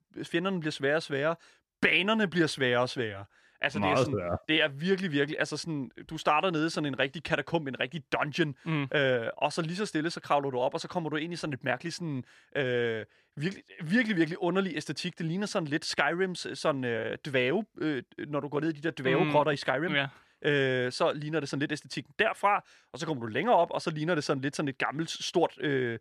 fjenderne bliver sværere og sværere Banerne bliver sværere og sværere Altså, det, er sådan, det er virkelig, virkelig... Altså sådan, du starter nede i sådan en rigtig katakomb, en rigtig dungeon, mm. øh, og så lige så stille, så kravler du op, og så kommer du ind i sådan et mærkeligt, sådan, øh, virkelig, virkelig, virkelig underlig æstetik. Det ligner sådan lidt Skyrims sådan, øh, dvæve øh, Når du går ned i de der mm. i Skyrim, ja. øh, så ligner det sådan lidt æstetikken derfra, og så kommer du længere op, og så ligner det sådan lidt sådan et gammelt stort...